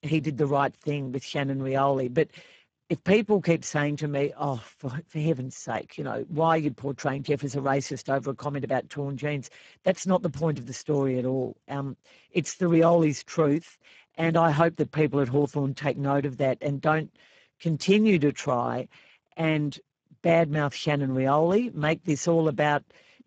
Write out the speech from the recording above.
he did the right thing with Shannon Rioli, but if people keep saying to me oh for, for heaven's sake you know why are you portraying jeff as a racist over a comment about torn jeans that's not the point of the story at all Um it's the rioli's truth and i hope that people at Hawthorne take note of that and don't continue to try and badmouth shannon rioli make this all about